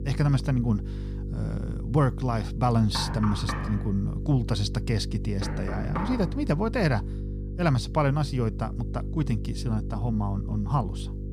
ehkä tämmöistä niin work-life balance tämmöisestä niin kultaisesta keskitiestä ja, ja, siitä, että miten voi tehdä elämässä paljon asioita, mutta kuitenkin silloin, että tämä homma on, on hallussa